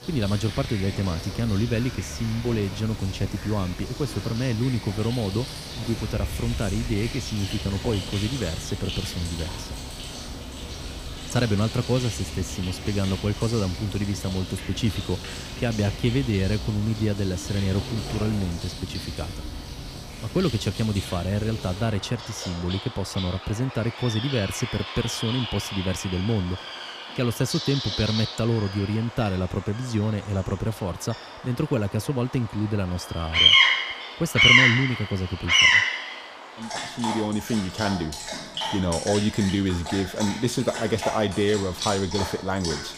Quindi la maggior parte delle tematiche hanno livelli che simboleggiano concetti più ampi e questo per me è l'unico vero modo in cui poter affrontare idee che significano poi cose diverse per persone diverse. Sarebbe un'altra cosa se stessimo spiegando qualcosa da un punto di vista molto specifico che abbia a che vedere con un'idea dell'essere nero culturalmente specificata. Ma quello che cerchiamo di fare è in realtà dare certi simboli che possano rappresentare cose diverse per persone in posti diversi del mondo. Che allo stesso tempo permetta loro di orientare la propria visione e la propria forza dentro quella che a sua volta include la nostra area. Questa per me è l'unica cosa che puoi fare. That of